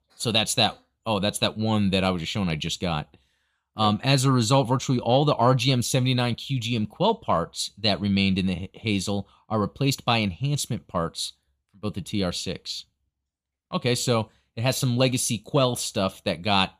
so that's that oh that's that one that i was just showing i just got um, as a result, virtually all the RGM-79 QGM Quell parts that remained in the Hazel are replaced by enhancement parts for both the TR-6. Okay, so it has some legacy Quell stuff that got